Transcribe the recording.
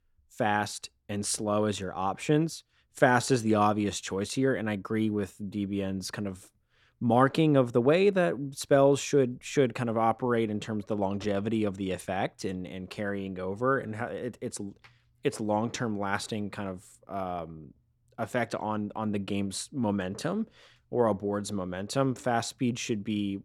fast, and slow as your options, fast is the obvious choice here. And I agree with DBN's kind of marking of the way that spells should should kind of operate in terms of the longevity of the effect and, and carrying over and how it, it's it's long term lasting kind of um, effect on on the game's momentum or a board's momentum fast speed should be